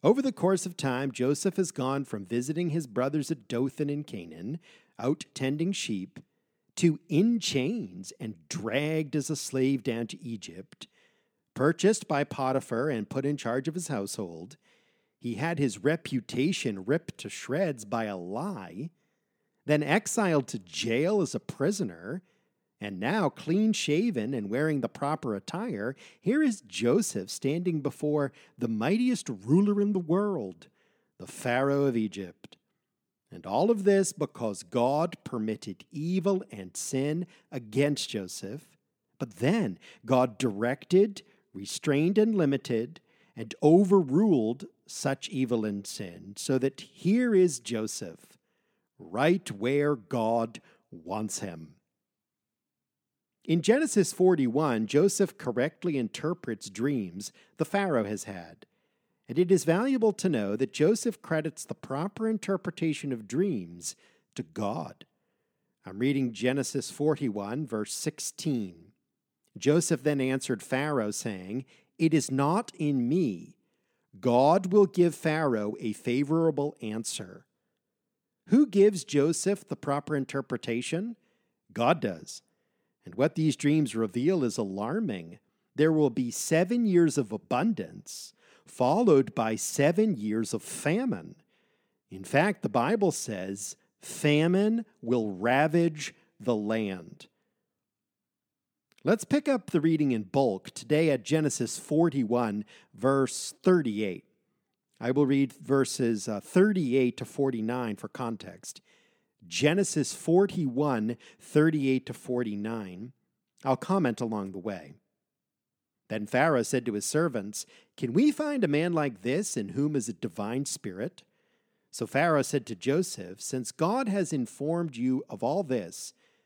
Over the course of time, Joseph has gone from visiting his brothers at Dothan in Canaan, out tending sheep, to in chains and dragged as a slave down to Egypt, purchased by Potiphar and put in charge of his household. He had his reputation ripped to shreds by a lie, then exiled to jail as a prisoner, and now clean shaven and wearing the proper attire, here is Joseph standing before the mightiest ruler in the world, the Pharaoh of Egypt. And all of this because God permitted evil and sin against Joseph. But then God directed, restrained, and limited, and overruled such evil and sin, so that here is Joseph, right where God wants him. In Genesis 41, Joseph correctly interprets dreams the Pharaoh has had. And it is valuable to know that Joseph credits the proper interpretation of dreams to God. I'm reading Genesis 41, verse 16. Joseph then answered Pharaoh, saying, It is not in me. God will give Pharaoh a favorable answer. Who gives Joseph the proper interpretation? God does. And what these dreams reveal is alarming. There will be seven years of abundance. Followed by seven years of famine. In fact, the Bible says, famine will ravage the land. Let's pick up the reading in bulk today at Genesis 41, verse 38. I will read verses uh, 38 to 49 for context. Genesis 41, 38 to 49. I'll comment along the way. Then Pharaoh said to his servants, Can we find a man like this in whom is a divine spirit? So Pharaoh said to Joseph, Since God has informed you of all this,